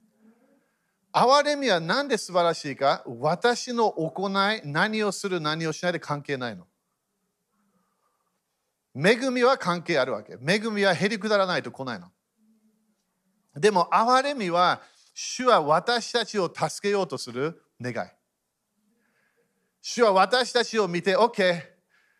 。哀れみは何で素晴らしいか私の行い何をする何をしないで関係ないの。恵みは関係あるわけ。恵みは減りくだらないと来ないの。でも哀れみは主は私たちを助けようとする願い主は私たちを見て OK